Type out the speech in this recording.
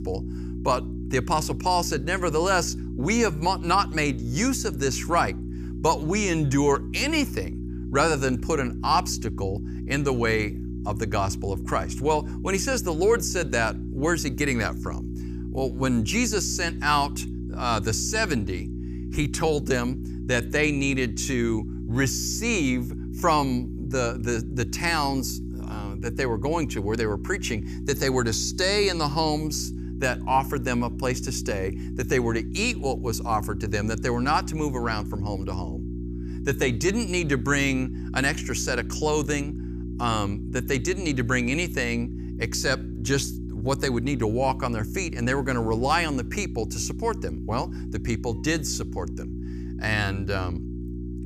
But the Apostle Paul said, Nevertheless, we have not made use of this right, but we endure anything rather than put an obstacle in the way of the gospel of Christ. Well, when he says the Lord said that, where's he getting that from? Well, when Jesus sent out uh, the 70, he told them, that they needed to receive from the, the, the towns uh, that they were going to, where they were preaching, that they were to stay in the homes that offered them a place to stay, that they were to eat what was offered to them, that they were not to move around from home to home, that they didn't need to bring an extra set of clothing, um, that they didn't need to bring anything except just what they would need to walk on their feet, and they were gonna rely on the people to support them. Well, the people did support them. And um,